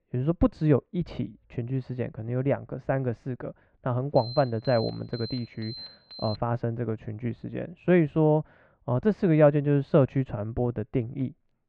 ，也就是说不只有一起群聚事件，可能有两个、三个、四个。那很广泛的在我们这个地区，呃，发生这个群聚事件，所以说，呃，这四个要件就是社区传播的定义